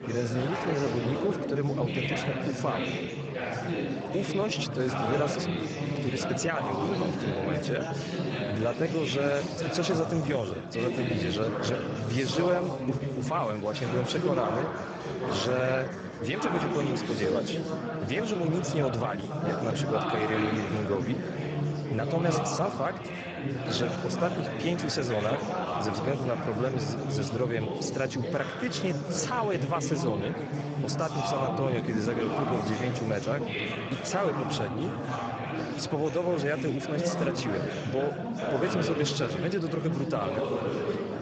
Jeden z nielicznych zawodników, któremu autentycznie ufałem. Ufność to jest wyraz który specjalnie używam w tym momencie, dlatego, że co się za tym wiąże, co za tym idzie, że, że wierzyłem, ufałem, właśnie byłem przekonany, że wiem, czego się po nim spodziewać, wiem, że mu nic nie odwali, jak na przykład Kajeriemu Irvingowi, natomiast sam fakt, że w ostatnich pięciu sezonach ze względu na problemy z, ze zdrowiem stracił praktycznie całe dwa sezony ostatni w San Antonio, kiedy zagrał tylko w dziewięciu meczach i cały poprzedni, Spowodował, że ja tę ufność straciłem. Bo powiedzmy sobie szczerze, będzie to trochę brutalne,